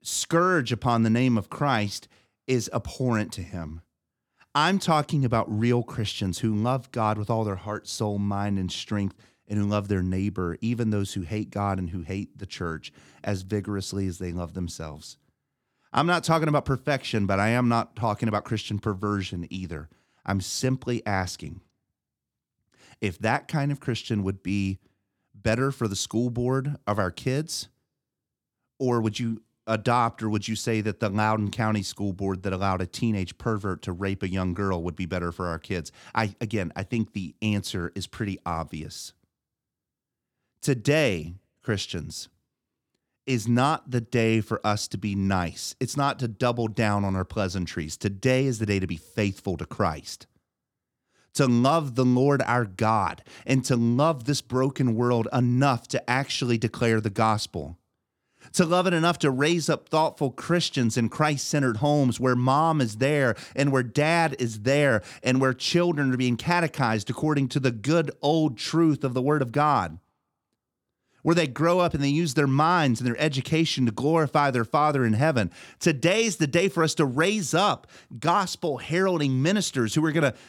scourge upon the name of Christ is abhorrent to him. I'm talking about real Christians who love God with all their heart, soul, mind and strength and who love their neighbor, even those who hate god and who hate the church, as vigorously as they love themselves. i'm not talking about perfection, but i am not talking about christian perversion either. i'm simply asking, if that kind of christian would be better for the school board of our kids, or would you adopt, or would you say that the loudon county school board that allowed a teenage pervert to rape a young girl would be better for our kids? I, again, i think the answer is pretty obvious. Today, Christians, is not the day for us to be nice. It's not to double down on our pleasantries. Today is the day to be faithful to Christ, to love the Lord our God, and to love this broken world enough to actually declare the gospel, to love it enough to raise up thoughtful Christians in Christ centered homes where mom is there and where dad is there, and where children are being catechized according to the good old truth of the Word of God. Where they grow up and they use their minds and their education to glorify their Father in heaven. Today's the day for us to raise up gospel heralding ministers who are gonna